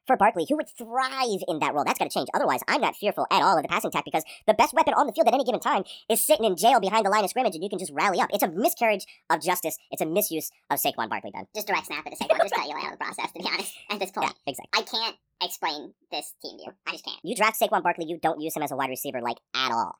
for Barkley who would thrive in that role. That's got to change. Otherwise, I'm not fearful at all of the passing attack because the best weapon on the field at any given time is sitting in jail behind the line of scrimmage and you can just rally up. It's a miscarriage of justice. It's a misuse of Saquon Barkley, Ben, just direct snap it to Saquon. Just right. cut you out of the process. To be honest, at this point, yeah, exactly, I can't explain this team to you. I just can't. You draft Saquon Barkley, you don't use him as a wide receiver, like at all.